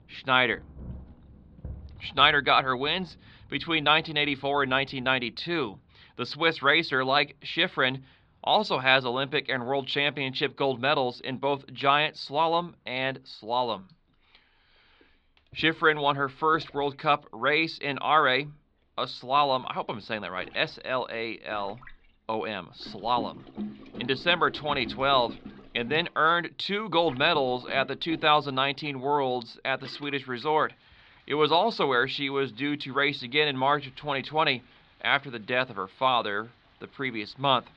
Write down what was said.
Schneider. Schneider got her wins between 1984 and 1992. The Swiss racer, like Schifrin, also has Olympic and World Championship gold medals in both giant slalom and slalom. Schifrin won her first World Cup race in R.A., a slalom, I hope I'm saying that right, S L A L O M slalom, in December twenty twelve, and then earned two gold medals at the 2019 Worlds at the Swedish Resort. It was also where she was due to race again in March of 2020, after the death of her father the previous month,